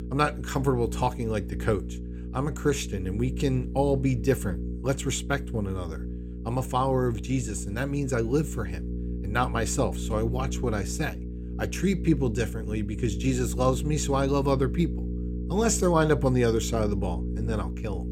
I'm not comfortable talking like the coach. I'm a Christian, and we can all be different. Let's respect one another. I'm a follower of Jesus, and that means I live for him and not myself. So I watch what I say. I treat people differently because Jesus loves me, so I love other people. Unless they're lined up on the other side of the ball, and then I'll kill them.